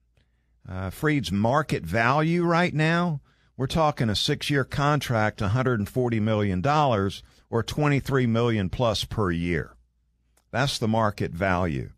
uh, freed's market value right now, we're talking a six-year contract, $140 million, or $23 million plus per year. that's the market value.